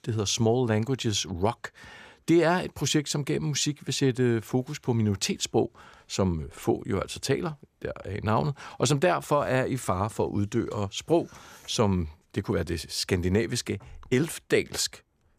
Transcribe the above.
Det hedder Small Languages Rock. Det er et projekt, som gennem musik vil sætte fokus på minoritetssprog, som få jo altså taler, der er i navnet, og som derfor er i fare for at uddøre sprog, som det kunne være det skandinaviske elfdalsk,